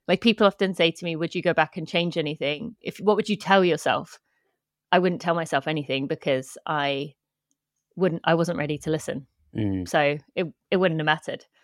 like people often say to me, "Would you go back and change anything? If what would you tell yourself? I wouldn't tell myself anything because I wouldn't I wasn't ready to listen. Mm. so it, it wouldn't have mattered.